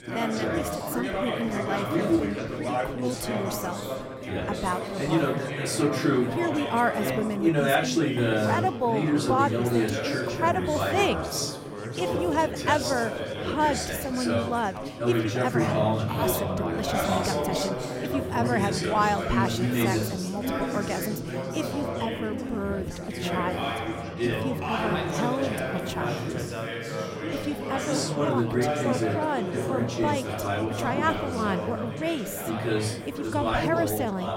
then at least at some point in your life, you've been pretty cruel to yourself about your body. Here we are as women with these incredible bodies that do incredible things. If you have ever hugged someone you loved, if you've ever had an awesome, delicious makeup session, if you've ever had wild, passionate sex and multiple orgasms, if you've ever birthed a child, if you've ever held a child, if you've ever walked or run or biked a triathlon or a race, if you've gone parasailing,